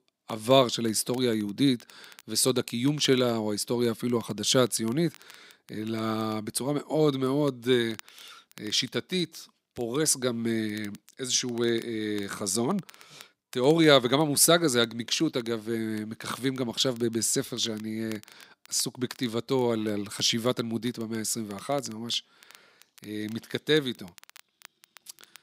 עבר של ההיסטוריה היהודית וסוד הקיום שלה או ההיסטוריה אפילו החדשה הציונית אלא בצורה מאוד מאוד שיטתית פורס גם איזשהו חזון. תיאוריה וגם המושג הזה, המקשות אגב מככבים גם עכשיו בספר שאני עסוק בכתיבתו על חשיבה תלמודית במאה ה-21 זה ממש מתכתב איתו.